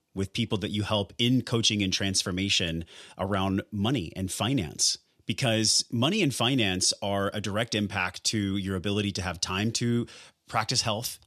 with people that you help in coaching and transformation around money and finance, because money and finance are a direct impact to your ability to have time to practice health,